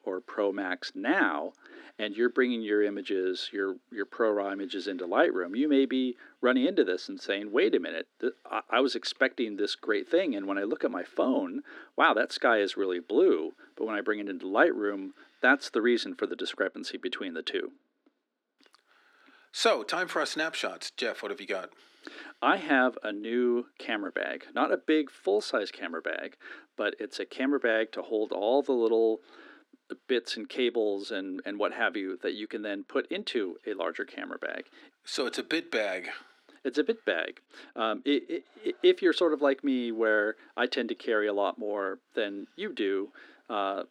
or Pro Max now, and you're bringing your images, your your Pro RAW images into Lightroom, you may be running into this and saying, "Wait a minute! Th- I-, I was expecting this great thing, and when I look at my phone, wow, that sky is really blue." But when I bring it into Lightroom, that's the reason for the discrepancy between the two. So, time for our snapshots. Jeff, what have you got? I have a new camera bag. Not a big full size camera bag, but it's a camera bag to hold all the little bits and cables and, and what have you that you can then put into a larger camera bag. So, it's a bit bag. It's a bit bag. Um, it, it, if you're sort of like me, where I tend to carry a lot more than you do. Uh,